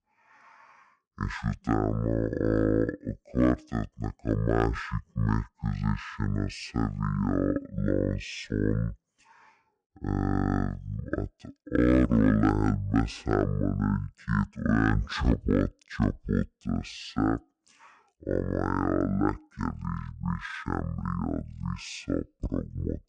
És utána a, a kvartetnek a másik mérkőzésén a Sevilla Lanson Hát arról lehet beszámolni, hogy két olyan csapat csapott össze, amely a legkevésbé sem riad vissza a